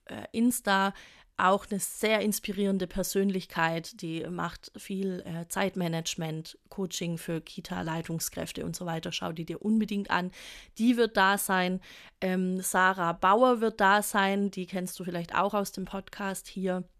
äh, Insta. Auch eine sehr inspirierende Persönlichkeit, die macht viel äh, Zeitmanagement, Coaching für Kita-Leitungskräfte und so weiter. Schau die dir unbedingt an. Die wird da sein. Ähm, Sarah Bauer wird da sein. Die kennst du vielleicht auch aus dem Podcast hier.